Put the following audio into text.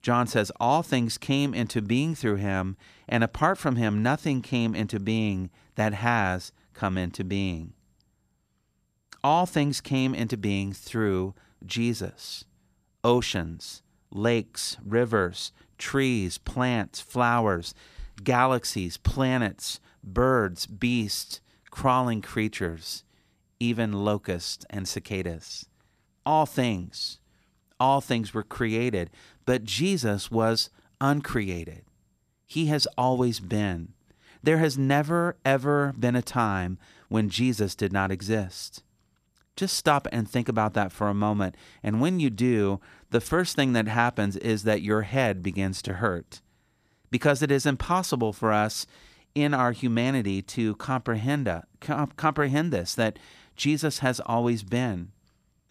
John says, All things came into being through him, and apart from him, nothing came into being that has come into being. All things came into being through Jesus oceans, lakes, rivers, trees, plants, flowers, galaxies, planets, birds, beasts, crawling creatures. Even locusts and cicadas, all things, all things were created, but Jesus was uncreated. He has always been. There has never ever been a time when Jesus did not exist. Just stop and think about that for a moment. And when you do, the first thing that happens is that your head begins to hurt, because it is impossible for us, in our humanity, to comprehend comprehend this that. Jesus has always been,